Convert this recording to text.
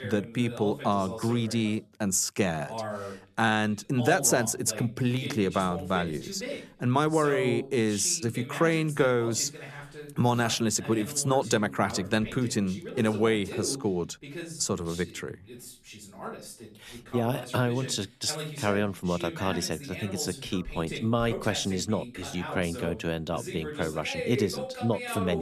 that people are greedy and scared. And in that sense, it's completely about values. And my worry is if Ukraine goes more nationalistic, well, if it's not democratic, then Putin, in a way, has scored sort of a victory. Yeah, I want to just carry on from what Arkady said because I think it's a key point. My question is not is Ukraine going to end up being pro Russian? It isn't, not for